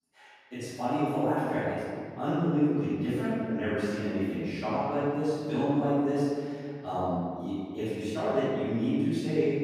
it's funny with a laugh track. It's unbelievably different. I've never seen anything shot like this, filmed like this um if you start it you need to stay